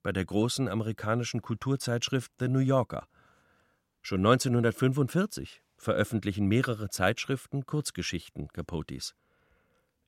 bei der großen amerikanischen Kulturzeitschrift The New Yorker. Schon 1945 veröffentlichen mehrere Zeitschriften Kurzgeschichten Capotes.